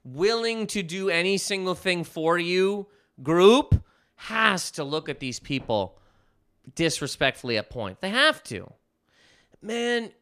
Willing to do any single thing for you, group has to look at these people disrespectfully at point. They have to. Man,